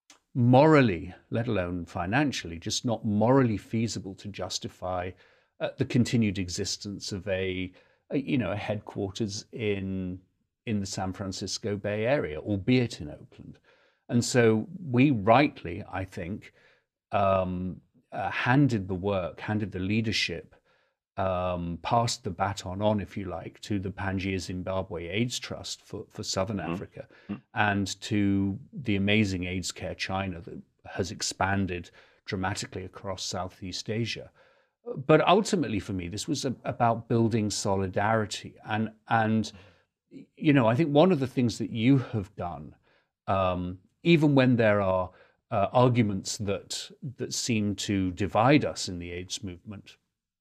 morally, let alone financially, just not morally feasible to justify uh, the continued existence of a, a you know, a headquarters in in the San Francisco Bay Area, albeit in Oakland. And so we rightly, I think. Um, Handed the work, handed the leadership, um, passed the baton on, if you like, to the Pangaea Zimbabwe AIDS Trust for, for Southern mm-hmm. Africa, and to the amazing AIDS Care China that has expanded dramatically across Southeast Asia. But ultimately, for me, this was a, about building solidarity. And and mm-hmm. you know, I think one of the things that you have done, um, even when there are uh, arguments that that seem to divide us in the AIDS movement